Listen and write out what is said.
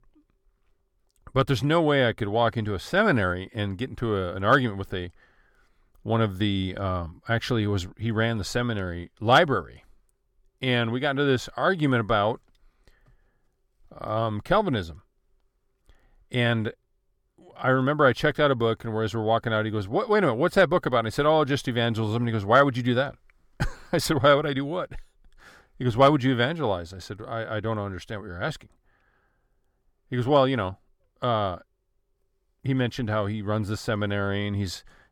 but there's no way I could walk into a seminary and get into a, an argument with a one of the. Um, actually, it was he ran the seminary library. And we got into this argument about um, Calvinism. And I remember I checked out a book, and whereas we we're walking out, he goes, "What? Wait a minute, what's that book about? And I said, Oh, just evangelism. And he goes, Why would you do that? I said, Why would I do what? He goes, Why would you evangelize? I said, I, I don't understand what you're asking. He goes, Well, you know uh he mentioned how he runs the seminary and he's he